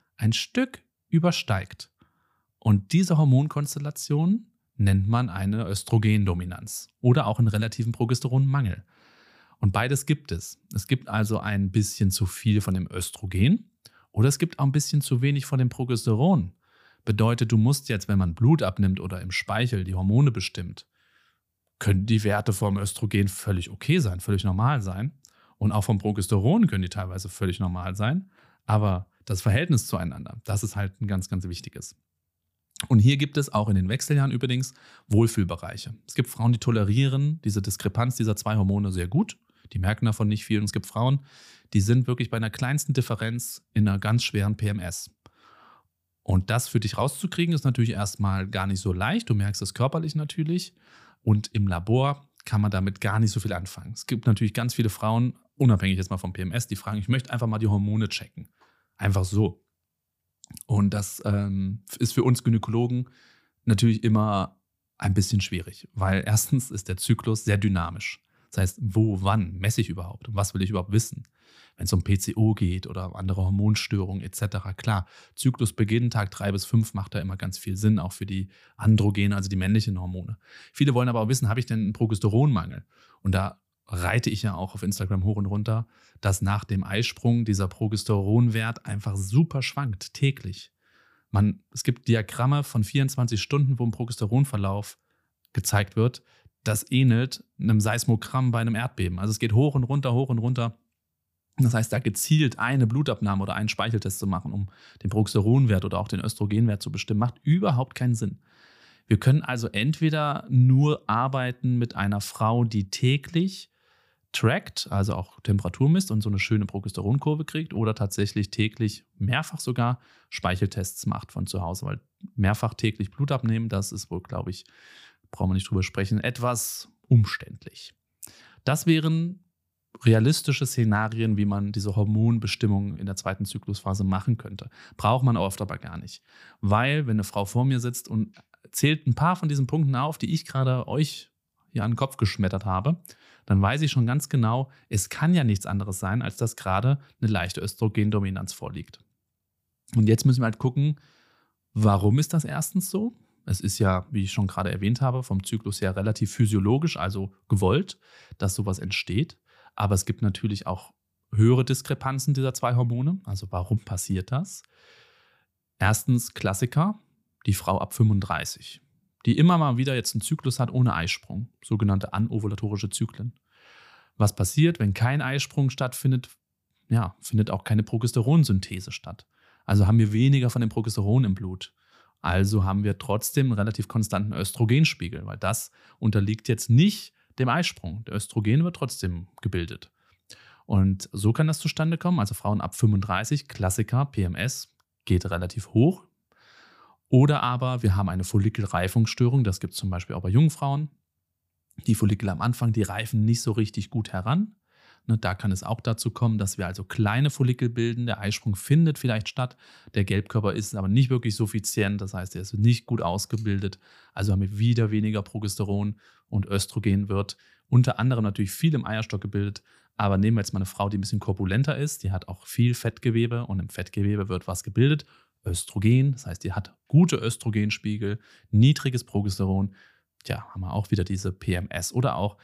ein Stück übersteigt. Und diese Hormonkonstellation nennt man eine Östrogendominanz oder auch einen relativen Progesteronmangel. Und beides gibt es. Es gibt also ein bisschen zu viel von dem Östrogen oder es gibt auch ein bisschen zu wenig von dem Progesteron. Bedeutet, du musst jetzt, wenn man Blut abnimmt oder im Speichel die Hormone bestimmt, können die Werte vom Östrogen völlig okay sein, völlig normal sein. Und auch vom Progesteron können die teilweise völlig normal sein. Aber das Verhältnis zueinander, das ist halt ein ganz, ganz wichtiges. Und hier gibt es auch in den Wechseljahren übrigens Wohlfühlbereiche. Es gibt Frauen, die tolerieren diese Diskrepanz dieser zwei Hormone sehr gut. Die merken davon nicht viel und es gibt Frauen, die sind wirklich bei einer kleinsten Differenz in einer ganz schweren PMS. Und das für dich rauszukriegen ist natürlich erstmal gar nicht so leicht. Du merkst es körperlich natürlich und im Labor kann man damit gar nicht so viel anfangen. Es gibt natürlich ganz viele Frauen, unabhängig jetzt mal vom PMS, die fragen, ich möchte einfach mal die Hormone checken. Einfach so. Und das ähm, ist für uns Gynäkologen natürlich immer ein bisschen schwierig, weil erstens ist der Zyklus sehr dynamisch. Das heißt, wo, wann messe ich überhaupt? Und was will ich überhaupt wissen? Wenn es um PCO geht oder andere Hormonstörungen etc. Klar, Zyklusbeginn, Tag 3 bis 5 macht da immer ganz viel Sinn, auch für die Androgene, also die männlichen Hormone. Viele wollen aber auch wissen, habe ich denn einen Progesteronmangel? Und da reite ich ja auch auf Instagram hoch und runter, dass nach dem Eisprung dieser Progesteronwert einfach super schwankt, täglich. Man, es gibt Diagramme von 24 Stunden, wo ein Progesteronverlauf gezeigt wird. Das ähnelt einem Seismogramm bei einem Erdbeben. Also, es geht hoch und runter, hoch und runter. Das heißt, da gezielt eine Blutabnahme oder einen Speicheltest zu machen, um den Progesteronwert oder auch den Östrogenwert zu bestimmen, macht überhaupt keinen Sinn. Wir können also entweder nur arbeiten mit einer Frau, die täglich trackt, also auch Temperatur misst und so eine schöne Progesteronkurve kriegt, oder tatsächlich täglich mehrfach sogar Speicheltests macht von zu Hause. Weil mehrfach täglich Blut abnehmen, das ist wohl, glaube ich, Brauchen wir nicht drüber sprechen, etwas umständlich. Das wären realistische Szenarien, wie man diese Hormonbestimmung in der zweiten Zyklusphase machen könnte. Braucht man oft aber gar nicht. Weil, wenn eine Frau vor mir sitzt und zählt ein paar von diesen Punkten auf, die ich gerade euch hier an den Kopf geschmettert habe, dann weiß ich schon ganz genau, es kann ja nichts anderes sein, als dass gerade eine leichte Östrogendominanz vorliegt. Und jetzt müssen wir halt gucken, warum ist das erstens so? Es ist ja, wie ich schon gerade erwähnt habe, vom Zyklus her relativ physiologisch, also gewollt, dass sowas entsteht. Aber es gibt natürlich auch höhere Diskrepanzen dieser zwei Hormone. Also, warum passiert das? Erstens, Klassiker, die Frau ab 35, die immer mal wieder jetzt einen Zyklus hat ohne Eisprung, sogenannte anovulatorische Zyklen. Was passiert, wenn kein Eisprung stattfindet? Ja, findet auch keine Progesteronsynthese statt. Also haben wir weniger von dem Progesteron im Blut. Also haben wir trotzdem einen relativ konstanten Östrogenspiegel, weil das unterliegt jetzt nicht dem Eisprung. Der Östrogen wird trotzdem gebildet. Und so kann das zustande kommen. Also Frauen ab 35, Klassiker, PMS, geht relativ hoch. Oder aber wir haben eine Follikelreifungsstörung. Das gibt es zum Beispiel auch bei jungen Frauen. Die Follikel am Anfang, die reifen nicht so richtig gut heran. Da kann es auch dazu kommen, dass wir also kleine Follikel bilden. Der Eisprung findet vielleicht statt. Der Gelbkörper ist aber nicht wirklich suffizient. Das heißt, er ist nicht gut ausgebildet. Also haben wir wieder weniger Progesteron und Östrogen wird unter anderem natürlich viel im Eierstock gebildet. Aber nehmen wir jetzt mal eine Frau, die ein bisschen korpulenter ist, die hat auch viel Fettgewebe und im Fettgewebe wird was gebildet: Östrogen. Das heißt, die hat gute Östrogenspiegel, niedriges Progesteron. Tja, haben wir auch wieder diese PMS oder auch